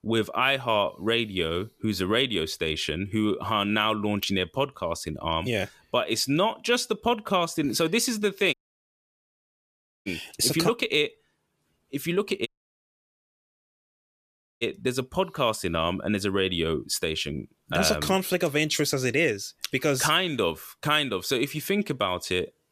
with iHeart Radio, who's a radio station who are now launching their podcasting arm. Yeah, but it's not just the podcasting. So this is the thing: it's if con- you look at it, if you look at it, there's a podcasting arm and there's a radio station. That's um, a conflict of interest, as it is, because kind of, kind of. So if you think about it.